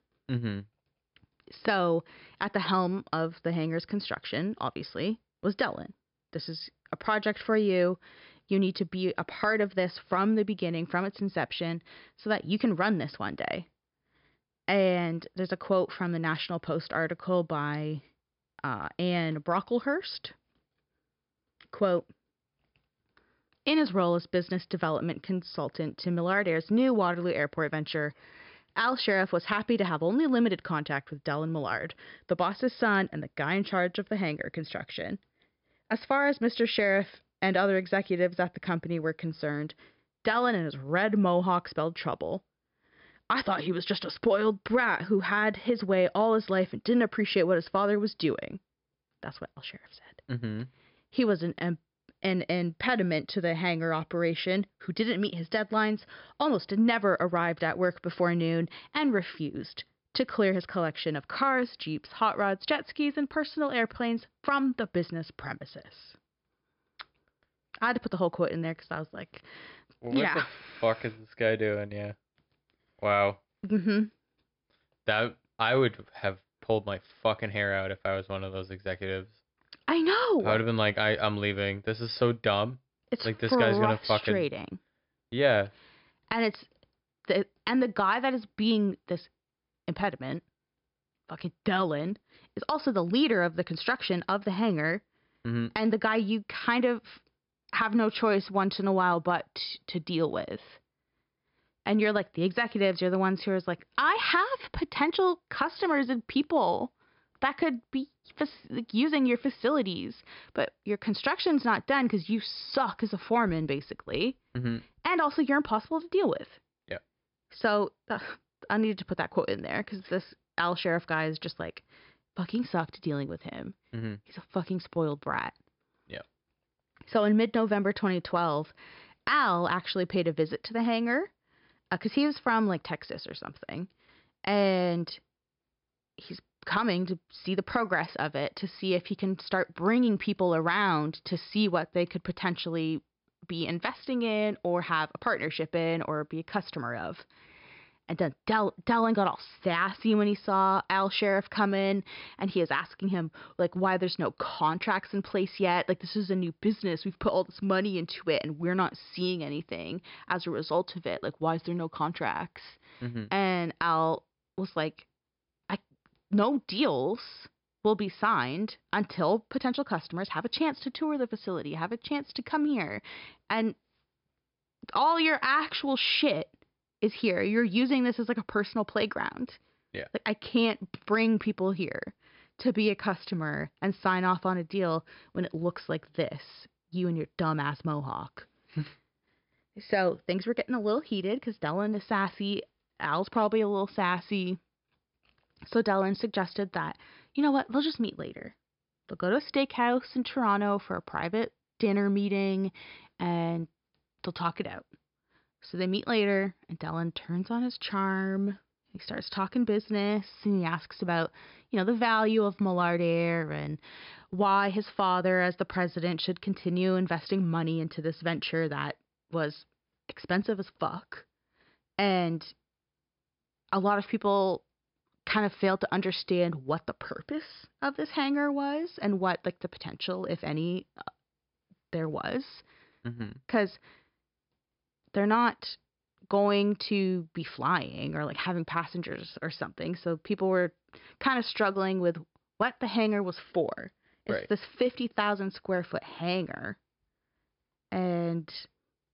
so at the helm of the hangar's construction obviously was dellan this is a project for you you need to be a part of this from the beginning from its inception so that you can run this one day and there's a quote from the national post article by uh, anne brocklehurst quote in his role as business development consultant to Millard Air's new Waterloo Airport venture, Al Sheriff was happy to have only limited contact with Dallin Millard, the boss's son and the guy in charge of the hangar construction. As far as Mr. Sheriff and other executives at the company were concerned, Dallin and his red mohawk spelled trouble. I thought he was just a spoiled brat who had his way all his life and didn't appreciate what his father was doing. That's what Al Sheriff said. Mm-hmm. He was an an impediment to the hangar operation who didn't meet his deadlines almost never arrived at work before noon and refused to clear his collection of cars jeeps hot rods jet skis and personal airplanes from the business premises i had to put the whole quote in there because i was like well, what yeah. the fuck is this guy doing yeah wow mm-hmm. that i would have pulled my fucking hair out if i was one of those executives I know I would have been like I, I'm leaving this is so dumb it's like this guy's gonna fucking yeah and it's the and the guy that is being this impediment fucking Dillon is also the leader of the construction of the hangar mm-hmm. and the guy you kind of have no choice once in a while but to, to deal with and you're like the executives you're the ones who are like I have potential customers and people that could be fac- like using your facilities, but your construction's not done because you suck as a foreman, basically. Mm-hmm. And also, you're impossible to deal with. Yeah. So ugh, I needed to put that quote in there because this Al Sheriff guy is just like fucking sucked dealing with him. Mm-hmm. He's a fucking spoiled brat. Yeah. So in mid November 2012, Al actually paid a visit to the hangar because uh, he was from like Texas or something, and he's. Coming to see the progress of it, to see if he can start bringing people around to see what they could potentially be investing in or have a partnership in or be a customer of. And then Del- Dellen got all sassy when he saw Al Sheriff come in and he is asking him, like, why there's no contracts in place yet? Like, this is a new business. We've put all this money into it and we're not seeing anything as a result of it. Like, why is there no contracts? Mm-hmm. And Al was like, no deals will be signed until potential customers have a chance to tour the facility, have a chance to come here. And all your actual shit is here. You're using this as like a personal playground. Yeah. Like, I can't bring people here to be a customer and sign off on a deal when it looks like this you and your dumbass mohawk. so things were getting a little heated because Dylan is sassy. Al's probably a little sassy. So, Dellen suggested that, you know what, they'll just meet later. They'll go to a steakhouse in Toronto for a private dinner meeting and they'll talk it out. So, they meet later, and Dellen turns on his charm. He starts talking business and he asks about, you know, the value of Millard Air and why his father, as the president, should continue investing money into this venture that was expensive as fuck. And a lot of people. Kind of failed to understand what the purpose of this hangar was and what, like, the potential, if any, uh, there was. Because mm-hmm. they're not going to be flying or like having passengers or something. So people were kind of struggling with what the hangar was for. It's right. this 50,000 square foot hangar. And